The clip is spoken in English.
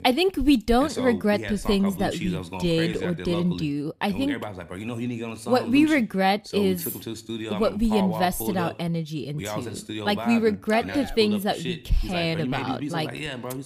I think we don't regret the things that we did or didn't do. I think what we regret is what we invested our energy into. Like we regret oh, yeah. the things that we cared about. Like